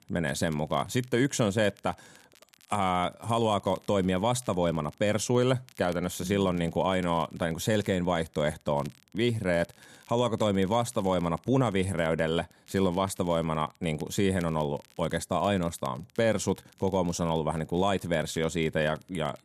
menee sen mukaan. Sitten yksi on se, että ää, haluaako toimia vastavoimana persuille, käytännössä silloin niin kuin ainoa tai niin kuin selkein vaihtoehto on Haluaako toimia vastavoimana punavihreydelle? Silloin vastavoimana niin kuin siihen on ollut oikeastaan ainoastaan Persut. Kokoomus on ollut vähän niin kuin light-versio siitä, ja, ja,